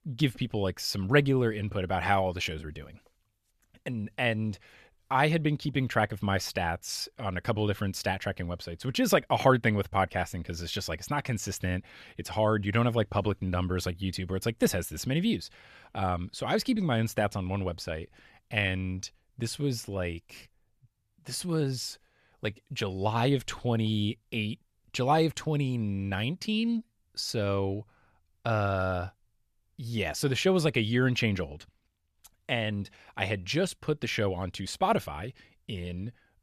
give people like some regular input about how all the shows were doing. And and I had been keeping track of my stats on a couple of different stat tracking websites, which is like a hard thing with podcasting because it's just like it's not consistent. It's hard. You don't have like public numbers like YouTube where it's like this has this many views. Um so I was keeping my own stats on one website and this was like this was like July of twenty eight July of twenty nineteen. So uh yeah. So the show was like a year and change old. And I had just put the show onto Spotify in